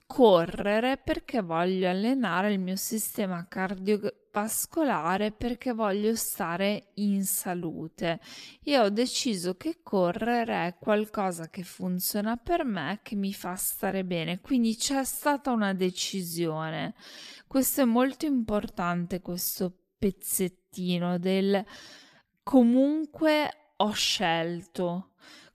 correre perché voglio allenare il mio sistema cardiovascolare perché voglio stare in salute. E ho deciso che correre è qualcosa che funziona per me, che mi fa stare bene. Quindi, c'è stata una decisione. Questo è molto importante: questo pezzettino del comunque ho scelto,